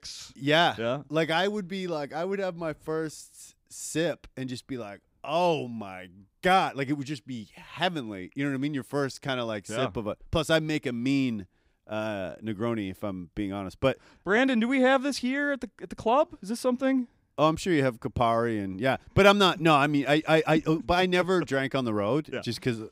Yeah Yeah Like, I would be like I would have my first sip and just be like oh my god like it would just be heavenly you know what i mean your first kind of like yeah. sip of a plus i make a mean uh negroni if i'm being honest but brandon do we have this here at the at the club is this something oh i'm sure you have capari and yeah but i'm not no i mean i i, I but i never drank on the road yeah. just because